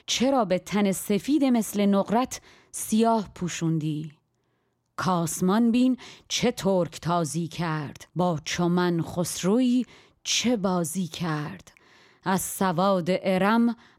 چرا به تن سفید مثل نقرت سیاه پوشوندی؟ کاسمان بین چه ترک تازی کرد با چمن خسروی چه بازی کرد از سواد ارم